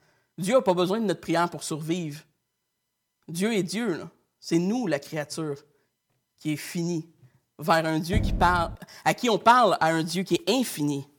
Dieu n'a pas besoin de notre prière pour survivre. Dieu est Dieu. Là. C'est nous, la créature, qui est finie. Vers un Dieu qui parle, à qui on parle, à un Dieu qui est infini.